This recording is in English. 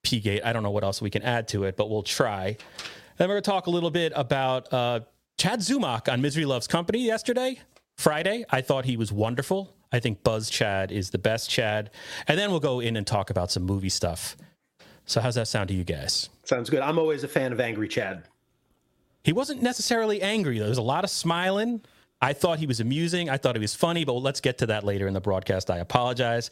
P-Gate. I don't know what else we can add to it, but we'll try. Then we're going to talk a little bit about uh, Chad Zumach on Misery Loves Company yesterday, Friday. I thought he was wonderful i think buzz chad is the best chad and then we'll go in and talk about some movie stuff so how's that sound to you guys sounds good i'm always a fan of angry chad he wasn't necessarily angry though. there was a lot of smiling i thought he was amusing i thought he was funny but well, let's get to that later in the broadcast i apologize